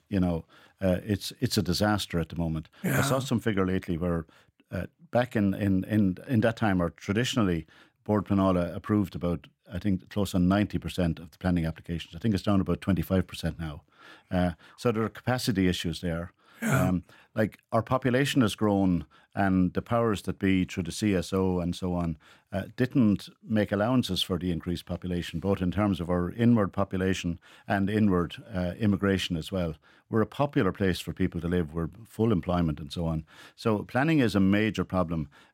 you know uh, it's it's a disaster at the moment yeah. i saw some figure lately where uh, back in, in in in that time or traditionally board panola approved about I think close on 90% of the planning applications. I think it's down about 25% now. Uh, So there are capacity issues there. Um, Like our population has grown, and the powers that be through the CSO and so on uh, didn't make allowances for the increased population, both in terms of our inward population and inward uh, immigration as well. We're a popular place for people to live, we're full employment and so on. So planning is a major problem.